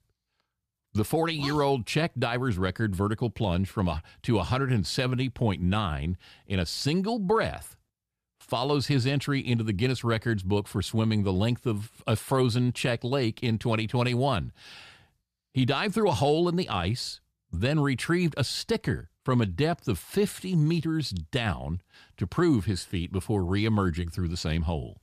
The 40-year-old Czech diver's record vertical plunge from a, to 170.9 in a single breath follows his entry into the Guinness Records book for swimming the length of a frozen Czech lake in 2021. He dived through a hole in the ice, then retrieved a sticker from a depth of 50 meters down to prove his feet before re-emerging through the same hole.